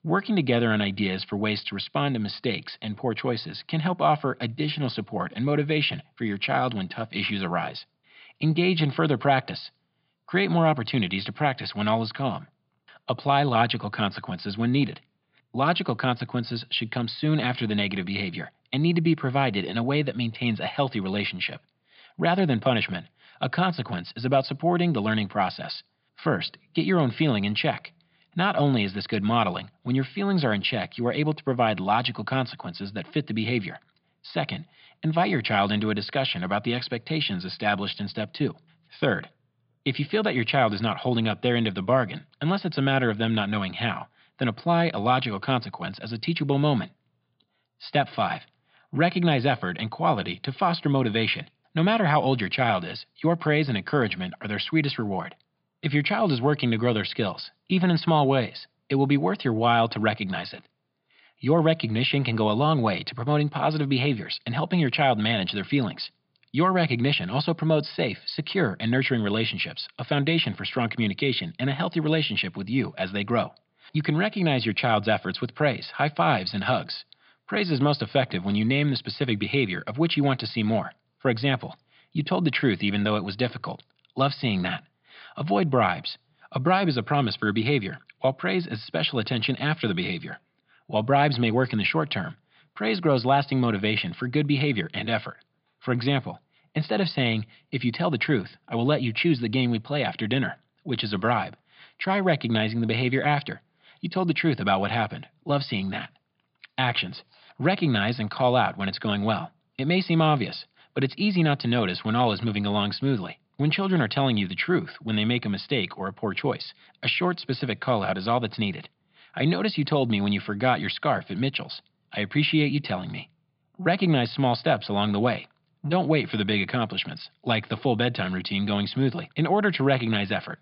Working together on ideas for ways to respond to mistakes and poor choices can help offer additional support and motivation for your child when tough issues arise. Engage in further practice. Create more opportunities to practice when all is calm. Apply logical consequences when needed. Logical consequences should come soon after the negative behavior and need to be provided in a way that maintains a healthy relationship. Rather than punishment, a consequence is about supporting the learning process. First, get your own feeling in check. Not only is this good modeling, when your feelings are in check, you are able to provide logical consequences that fit the behavior. Second, invite your child into a discussion about the expectations established in step two. Third, if you feel that your child is not holding up their end of the bargain, unless it's a matter of them not knowing how, then apply a logical consequence as a teachable moment. Step 5. Recognize effort and quality to foster motivation. No matter how old your child is, your praise and encouragement are their sweetest reward. If your child is working to grow their skills, even in small ways, it will be worth your while to recognize it. Your recognition can go a long way to promoting positive behaviors and helping your child manage their feelings. Your recognition also promotes safe, secure, and nurturing relationships, a foundation for strong communication and a healthy relationship with you as they grow. You can recognize your child's efforts with praise, high fives, and hugs. Praise is most effective when you name the specific behavior of which you want to see more. For example, you told the truth even though it was difficult. Love seeing that. Avoid bribes. A bribe is a promise for a behavior, while praise is special attention after the behavior. While bribes may work in the short term, praise grows lasting motivation for good behavior and effort. For example, instead of saying, if you tell the truth, I will let you choose the game we play after dinner, which is a bribe, try recognizing the behavior after you told the truth about what happened love seeing that actions recognize and call out when it's going well it may seem obvious but it's easy not to notice when all is moving along smoothly when children are telling you the truth when they make a mistake or a poor choice a short specific call out is all that's needed i notice you told me when you forgot your scarf at mitchell's i appreciate you telling me recognize small steps along the way don't wait for the big accomplishments like the full bedtime routine going smoothly in order to recognize effort